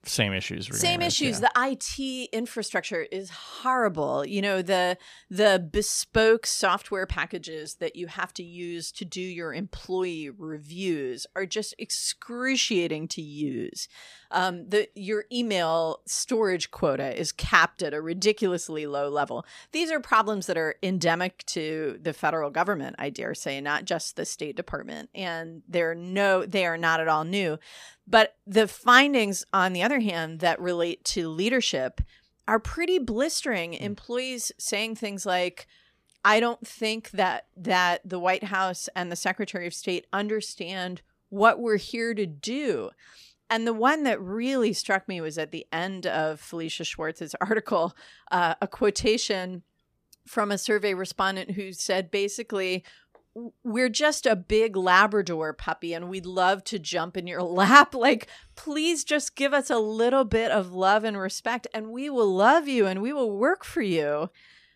same issues. Same issues. Right? Yeah. The IT infrastructure is horrible. You know, the the bespoke software packages that you have to use Used to do your employee reviews are just excruciating to use. Um, the, your email storage quota is capped at a ridiculously low level. These are problems that are endemic to the federal government, I dare say, not just the State Department. And they're no, they are not at all new. But the findings, on the other hand, that relate to leadership are pretty blistering. Mm. Employees saying things like, I don't think that that the White House and the Secretary of State understand what we're here to do. And the one that really struck me was at the end of Felicia Schwartz's article, uh, a quotation from a survey respondent who said basically, we're just a big labrador puppy and we'd love to jump in your lap like please just give us a little bit of love and respect and we will love you and we will work for you.